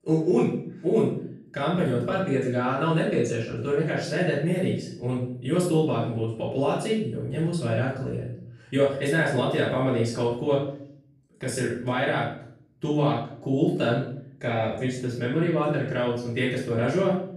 un viņiem. Un kampaņot par īņķu gāzi nav nepieciešams. Tur vienkārši sēdēt, mierīgi. Un jo stulbākā būs populacija, jo viņiem būs vairāk klientu. Jo es neesmu Latvijā pamanījis kaut ko, kas ir vairāk stūlā blakus tam, kāda ir memoriāla vērtība, grauds un tie, kas to ražo.